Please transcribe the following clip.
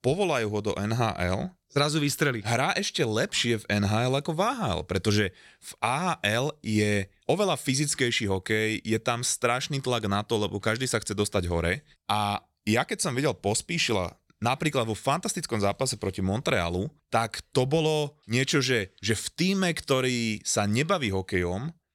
povolajú ho do NHL, zrazu vystrelí. Hrá ešte lepšie v NHL ako v AHL, pretože v AHL je oveľa fyzickejší hokej, je tam strašný tlak na to, lebo každý sa chce dostať hore a ja keď som videl, pospíšila napríklad vo fantastickom zápase proti Montrealu, tak to bolo niečo, že, že v týme, ktorý sa nebaví hokejom,